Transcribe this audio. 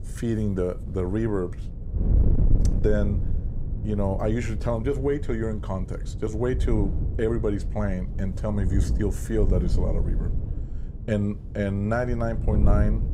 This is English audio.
feeding the, the reverbs, then, you know, I usually tell them just wait till you're in context. Just wait till everybody's playing and tell me if you still feel that it's a lot of reverb. And and ninety nine point